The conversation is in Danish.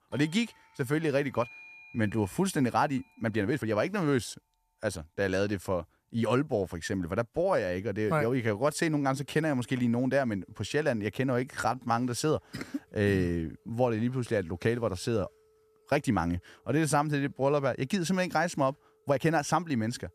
Og det gik selvfølgelig rigtig godt. Men du har fuldstændig ret i, at man bliver nervøs. for jeg var ikke nervøs, altså, da jeg lavede det for i Aalborg, for eksempel. For der bor jeg ikke. og det, jo, I kan jo godt se at nogle gange, så kender jeg måske lige nogen der. Men på Sjælland, jeg kender jo ikke ret mange, der sidder. Øh, hvor det lige pludselig er et lokale, hvor der sidder rigtig mange. Og det er det samme til det Jeg gider simpelthen ikke rejse mig op, hvor jeg kender samtlige mennesker.